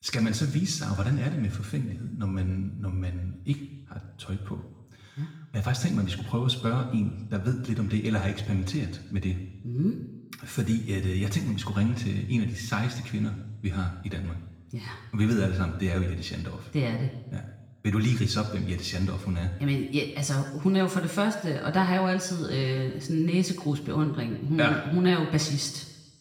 skal man så vise sig, hvordan er det med forfængelighed, når man, når man ikke har tøj på? Ja. Og jeg har faktisk tænkt mig, at vi skulle prøve at spørge en, der ved lidt om det, eller har eksperimenteret med det. Mm. Fordi at jeg tænkte mig, at vi skulle ringe til en af de sejeste kvinder, vi har i Danmark. Ja. Yeah. Og vi ved alle sammen, det er jo Jette Schandorf. Det er det. Ja. Vil du lige rigse op, hvem Jette Schandorf hun er? Jamen, ja, altså, hun er jo for det første, og der har jeg jo altid øh, sådan en næsegrusbeundring. Hun, ja. hun er jo bassist.